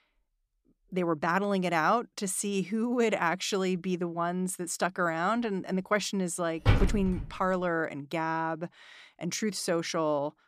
they were battling it out to see who would actually be the ones that stuck around and, and the question is like between parlor and gab and truth social